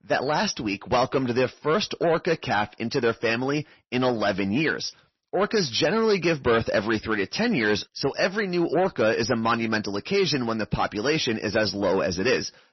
that last week welcomed their first orca calf into their family in 11 years. Orcas generally give birth every 3 to 10 years, so every new orca is a monumental occasion when the population is as low as it is.